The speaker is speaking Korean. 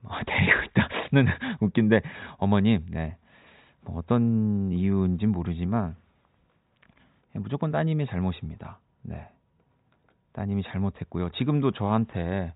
어, 데리고 있다. 쓰는 웃긴데, 어머님, 네. 뭐 어떤 이유인지는 모르지만 무조건 따님이 잘못입니다. 네, 따님이 잘못했고요. 지금도 저한테